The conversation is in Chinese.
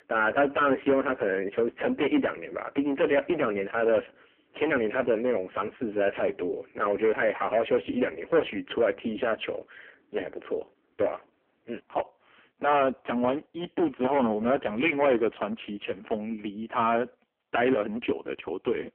但但当然希望他可能休沉淀一两年吧。毕竟这两一两年他的前两年他的那种伤势实在太多。那我觉得他也好好休息一两年，或许出来踢一下球也还不错，对吧、啊？嗯，好。那讲完伊布之后呢，我们要讲另外一个传奇前锋，离他待了很久的球队